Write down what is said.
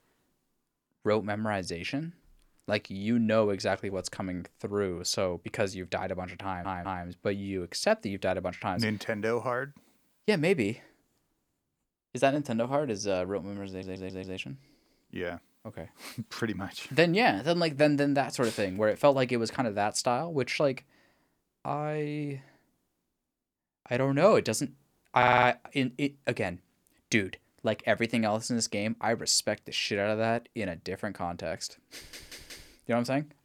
rote memorization like you know exactly what's coming through so because you've died a bunch of times but you accept that you've died a bunch of times nintendo hard yeah maybe is that nintendo hard is uh, rote memorization yeah Okay. Pretty much. Then yeah, then like then then that sort of thing, where it felt like it was kind of that style, which like I I don't know. It doesn't I in it again, dude, like everything else in this game, I respect the shit out of that in a different context. You know what I'm saying?